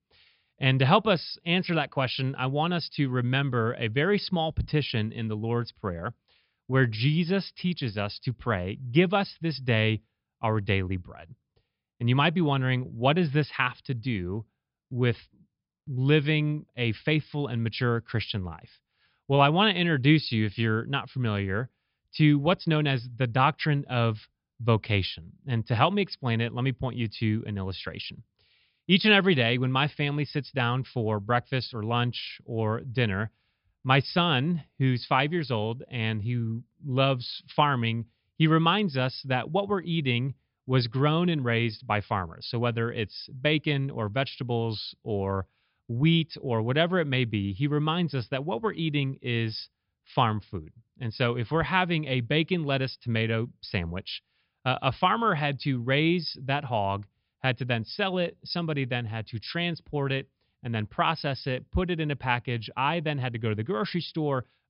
And to help us answer that question, I want us to remember a very small petition in the Lord's Prayer. Where Jesus teaches us to pray, give us this day our daily bread. And you might be wondering, what does this have to do with living a faithful and mature Christian life? Well, I want to introduce you, if you're not familiar, to what's known as the doctrine of vocation. And to help me explain it, let me point you to an illustration. Each and every day, when my family sits down for breakfast or lunch or dinner, my son, who's 5 years old and who loves farming, he reminds us that what we're eating was grown and raised by farmers. So whether it's bacon or vegetables or wheat or whatever it may be, he reminds us that what we're eating is farm food. And so if we're having a bacon lettuce tomato sandwich, a farmer had to raise that hog, had to then sell it, somebody then had to transport it, and then process it put it in a package i then had to go to the grocery store